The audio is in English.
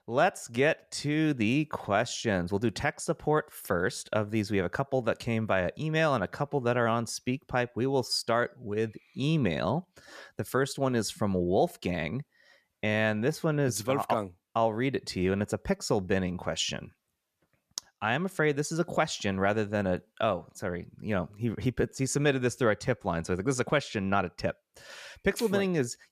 Let's get to the questions. We'll do tech support first of these. We have a couple that came via email and a couple that are on SpeakPipe. We will start with email. The first one is from Wolfgang, and this one is Wolfgang. uh, I'll read it to you, and it's a pixel binning question. I am afraid this is a question rather than a. Oh, sorry. You know, he he he submitted this through our tip line, so I think this is a question, not a tip. Pixel binning is